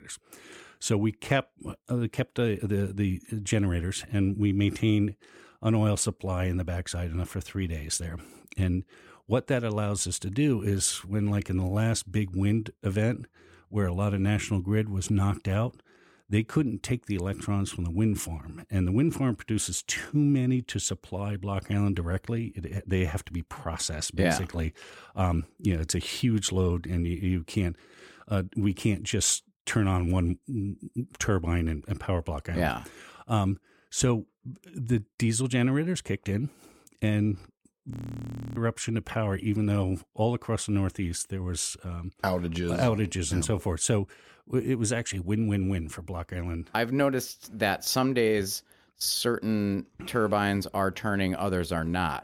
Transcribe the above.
So we kept uh, kept uh, the, the generators and we maintained an oil supply in the backside enough for three days there. And what that allows us to do is when, like in the last big wind event where a lot of national grid was knocked out. They couldn't take the electrons from the wind farm, and the wind farm produces too many to supply Block Island directly. It, they have to be processed, basically. Yeah. Um, you know, it's a huge load, and you, you can uh, We can't just turn on one turbine and, and power Block Island. Yeah. Um, so the diesel generators kicked in, and interruption of power even though all across the northeast there was um, outages outages and yeah. so forth so it was actually win win win for block island i've noticed that some days Certain turbines are turning; others are not.